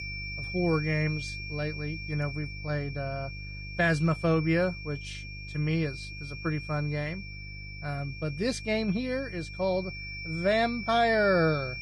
of horror games lately. You know, we've played uh Phasmophobia, which to me is is a pretty fun game. Um but this game here is called Vampire.